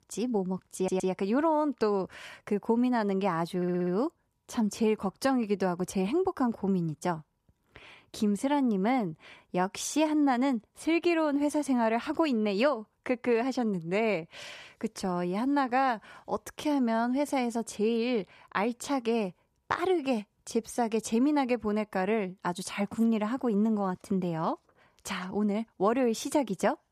뭐 먹지. 약간 이런 또그 고민하는 게 아주 참 제일 걱정이기도 하고 제일 행복한 고민이죠. 김스라님은 역시 한나는 슬기로운 회사 생활을 하고 있네요. 그, 그 하셨는데, 그쵸. 이 한나가 어떻게 하면 회사에서 제일 알차게 빠르게 집싸게 재미나게 보낼까를 아주 잘 궁리를 하고 있는 것 같은데요 자 오늘 월요일 시작이죠